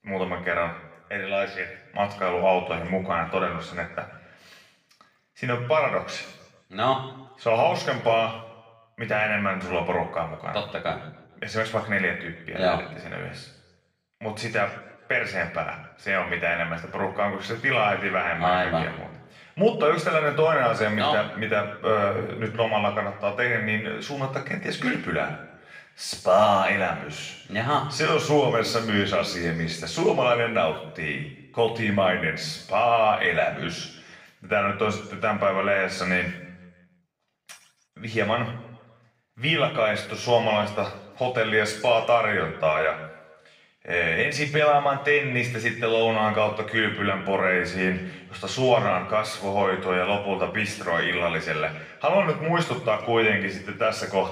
muutaman kerran erilaisiin matkailuautoihin mukana. ja todennut sen, että siinä on paradoksi. No? Se on hauskempaa, mitä enemmän sulla on porukkaa mukana. Totta kai. Esimerkiksi vaikka neljä tyyppiä että siinä yhdessä. Mutta sitä perseenpää se on mitä enemmän sitä porukkaa, koska se tilaa heti vähemmän Aivan. ja, ja muuta. Mutta yksi tällainen toinen asia, no. mitä, mitä ö, nyt lomalla kannattaa tehdä, niin suunnata kenties kylpylään. Spa-elämys. Aha. Se on Suomessa myös asia, mistä suomalainen nauttii. Kotimainen spa-elämys. Täällä nyt on sitten tämän päivän lehdessä niin hieman vilkaistu suomalaista hotelli- ja spa-tarjontaa ja – Ensin pelaamaan tennistä, sitten lounaan kautta kylpylän poreisiin, josta suoraan kasvohoitoon ja lopulta pistroi illalliselle. Haluan nyt muistuttaa kuitenkin sitten tässä